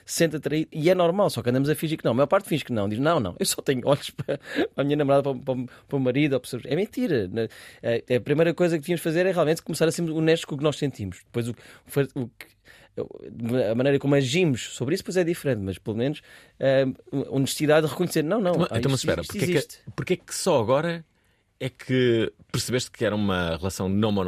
se sente atraído e é normal. Só que andamos a fingir que não. A maior parte finge que não. Diz: Não, não, eu só tenho olhos para a minha namorada, para o, para o marido ou para É mentira. A primeira coisa que tínhamos de fazer é realmente começar a ser honestos com o que nós sentimos. Depois o, o, o, a maneira como agimos sobre isso, pois é diferente. Mas pelo menos é, honestidade, de reconhecer: Não, não, não, ah, Então, espera isto, isto porque, é que, porque é que só agora. É que percebeste que era uma relação não